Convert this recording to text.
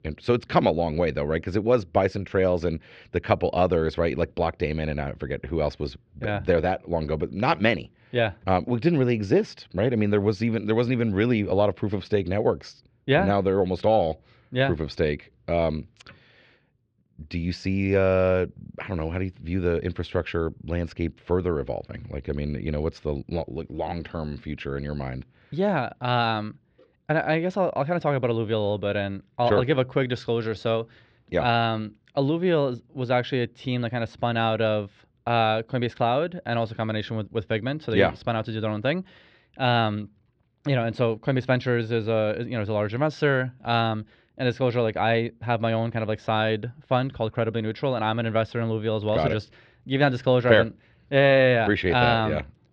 Int- so it's come a long way though, right? Because it was Bison Trails and the couple others, right, like Block Damon and I forget who else was yeah. b- there that long ago, but not many. Yeah, um, we well, didn't really exist, right? I mean, there was even there wasn't even really a lot of proof of stake networks. Yeah, and now they're almost all yeah. proof of stake. Um, do you see? Uh, I don't know. How do you view the infrastructure landscape further evolving? Like, I mean, you know, what's the long-term future in your mind? Yeah, um, and I guess I'll, I'll kind of talk about Alluvial a little bit, and I'll, sure. I'll give a quick disclosure. So, yeah, um, Alluvial is, was actually a team that kind of spun out of uh, Coinbase Cloud, and also a combination with, with Figment. So they yeah. spun out to do their own thing. Um, you know, and so Coinbase Ventures is a you know is a large investor. Um, and disclosure like i have my own kind of like side fund called credibly neutral and i'm an investor in louisville as well Got so it. just giving that disclosure Fair. And, yeah i yeah, yeah, yeah. appreciate um, that.